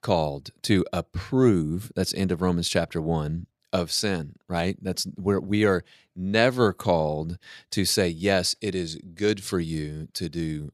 called to approve. That's end of Romans chapter one of sin. Right. That's where we are never called to say yes. It is good for you to do